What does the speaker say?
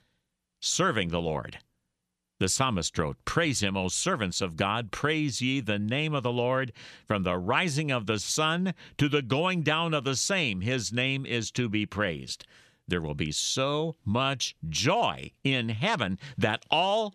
serving the Lord. The psalmist wrote, Praise him, O servants of God, praise ye the name of the Lord. From the rising of the sun to the going down of the same, his name is to be praised. There will be so much joy in heaven that all